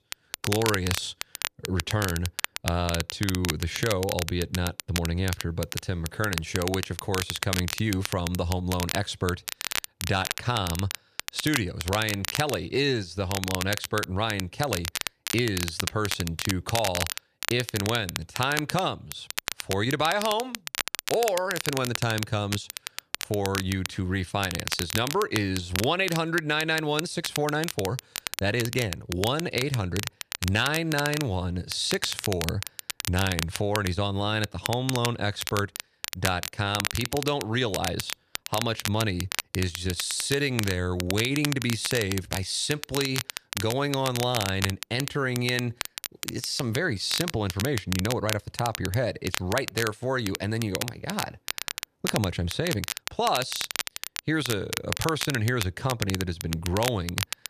glorious return uh, to the show, albeit not the morning after, but the Tim McKernan show, which of course is coming to you from the Home Loan studios. Ryan Kelly is the Home Loan Expert, and Ryan Kelly is the person to call if and when the time comes. For you to buy a home, or if and when the time comes for you to refinance. His number is 1 800 991 6494. That is again 1 800 991 6494. And he's online at the thehomeloanexpert.com. People don't realize how much money is just sitting there waiting to be saved by simply going online and entering in. It's some very simple information. You know it right off the top of your head. It's right there for you. And then you go, oh my God, look how much I'm saving. Plus, here's a, a person and here's a company that has been growing,